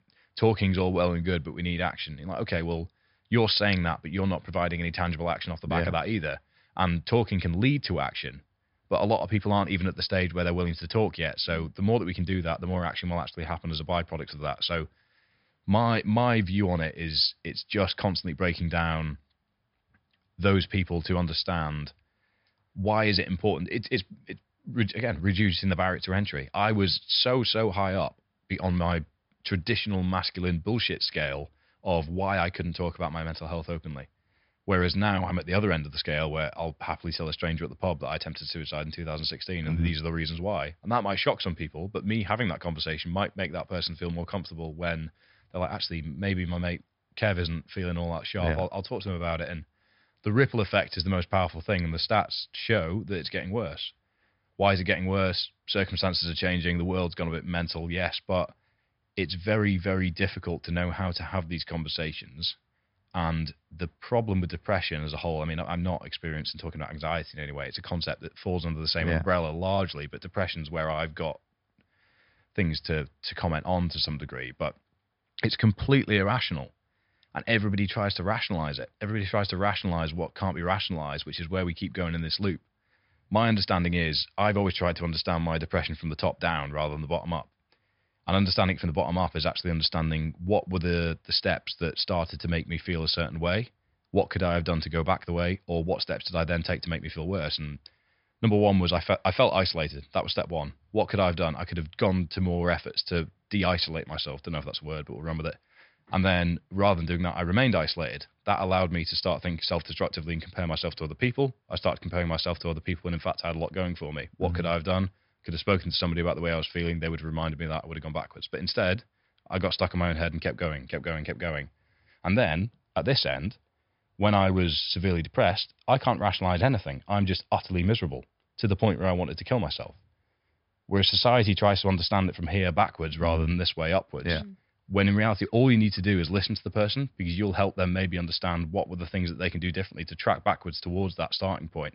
talking's all well and good, but we need action." You're like, okay, well you're saying that but you're not providing any tangible action off the back yeah. of that either and talking can lead to action but a lot of people aren't even at the stage where they're willing to talk yet so the more that we can do that the more action will actually happen as a byproduct of that so my my view on it is it's just constantly breaking down those people to understand why is it important it, it's it's again reducing the barrier to entry i was so so high up beyond my traditional masculine bullshit scale of why I couldn't talk about my mental health openly. Whereas now I'm at the other end of the scale where I'll happily tell a stranger at the pub that I attempted suicide in 2016, and mm-hmm. these are the reasons why. And that might shock some people, but me having that conversation might make that person feel more comfortable when they're like, actually, maybe my mate Kev isn't feeling all that sharp. Yeah. I'll, I'll talk to him about it. And the ripple effect is the most powerful thing, and the stats show that it's getting worse. Why is it getting worse? Circumstances are changing, the world's gone a bit mental, yes, but it's very very difficult to know how to have these conversations and the problem with depression as a whole i mean i'm not experienced in talking about anxiety in any way it's a concept that falls under the same yeah. umbrella largely but depression's where i've got things to, to comment on to some degree but it's completely irrational and everybody tries to rationalize it everybody tries to rationalize what can't be rationalized which is where we keep going in this loop my understanding is i've always tried to understand my depression from the top down rather than the bottom up and understanding from the bottom up is actually understanding what were the the steps that started to make me feel a certain way. What could I have done to go back the way? Or what steps did I then take to make me feel worse? And number one was I felt I felt isolated. That was step one. What could I have done? I could have gone to more efforts to de-isolate myself. Don't know if that's a word, but we'll run with it. And then rather than doing that, I remained isolated. That allowed me to start thinking self-destructively and compare myself to other people. I started comparing myself to other people and in fact I had a lot going for me. What mm-hmm. could I have done? Could have spoken to somebody about the way I was feeling they would have reminded me that I would have gone backwards, but instead I got stuck in my own head and kept going kept going kept going and then at this end, when I was severely depressed i can 't rationalize anything I 'm just utterly miserable to the point where I wanted to kill myself whereas society tries to understand it from here backwards rather than this way upwards yeah. when in reality all you need to do is listen to the person because you'll help them maybe understand what were the things that they can do differently to track backwards towards that starting